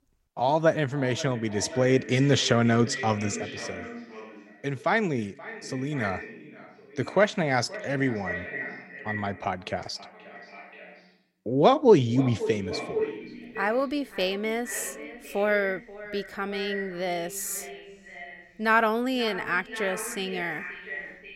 All that information will be displayed in the show notes of this episode. And finally, Selena, the question I ask everyone on my podcast what will you be famous for? I will be famous. For becoming this, not only an actress, singer,